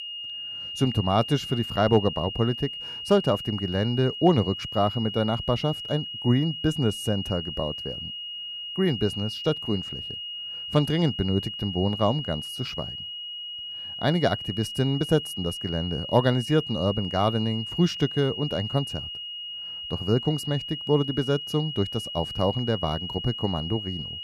Symptomatisch für die Freiburger Baupolitik sollte auf dem Gelände ohne Rücksprache mit der Nachbarschaft ein Green Business Center gebaut werden. Green Business statt Grünfläche. Von dringend benötigtem Wohnraum ganz zu schweigen. Einige Aktivistinnen besetzten das Gelände, organisierten Urban Gardening, Frühstücke und ein Konzert. Doch wirkungsmächtig wurde die Besetzung durch das Auftauchen der Wagengruppe Kommando Rino.